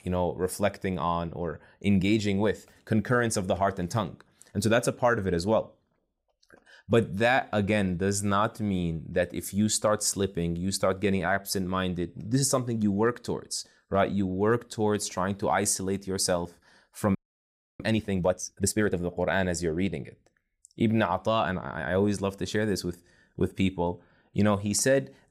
you know reflecting on or engaging with concurrence of the heart and tongue and so that's a part of it as well but that again does not mean that if you start slipping, you start getting absent minded. This is something you work towards, right? You work towards trying to isolate yourself from anything but the spirit of the Quran as you're reading it. Ibn Atah, and I always love to share this with, with people, you know, he said